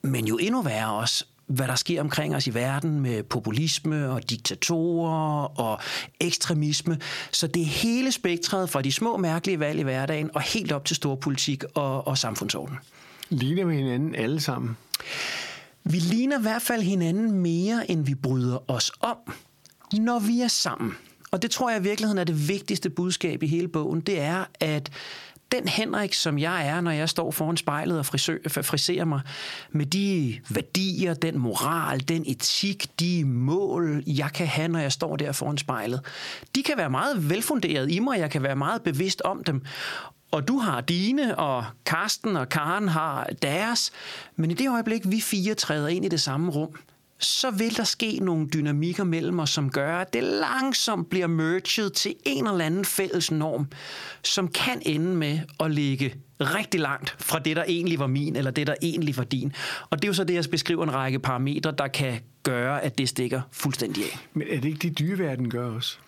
men jo endnu værre også, hvad der sker omkring os i verden med populisme og diktatorer og ekstremisme. Så det er hele spektret fra de små mærkelige valg i hverdagen og helt op til storpolitik og, og samfundsordenen. Ligner vi hinanden alle sammen? Vi ligner i hvert fald hinanden mere, end vi bryder os om, når vi er sammen. Og det tror jeg i virkeligheden er det vigtigste budskab i hele bogen, det er, at den Henrik, som jeg er, når jeg står foran spejlet og friserer mig, med de værdier, den moral, den etik, de mål, jeg kan have, når jeg står der foran spejlet, de kan være meget velfunderet i mig, jeg kan være meget bevidst om dem. Og du har dine, og Karsten og Karen har deres. Men i det øjeblik, vi fire træder ind i det samme rum, så vil der ske nogle dynamikker mellem os, som gør, at det langsomt bliver merged til en eller anden fælles norm, som kan ende med at ligge rigtig langt fra det, der egentlig var min, eller det, der egentlig var din. Og det er jo så det, jeg beskriver en række parametre, der kan gøre, at det stikker fuldstændig af. Men er det ikke det, dyreverden gør også?